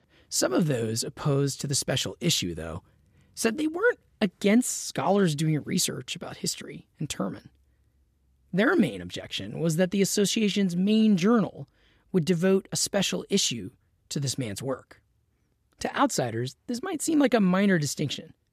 Some of those opposed to the special issue though, said they weren't against scholars doing research about history and Terman. Their main objection was that the association's main journal would devote a special issue to this man's work to outsiders this might seem like a minor distinction